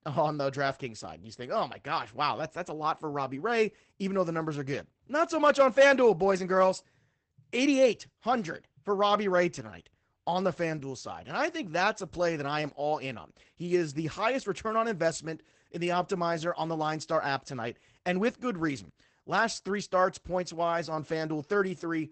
on the DraftKings side. and You think, oh my gosh, wow, that's that's a lot for Robbie Ray, even though the numbers are good. Not so much on FanDuel, boys and girls, 8800 for Robbie Ray tonight on the fanduel side and i think that's a play that i am all in on he is the highest return on investment in the optimizer on the line star app tonight and with good reason last three starts points wise on fanduel 33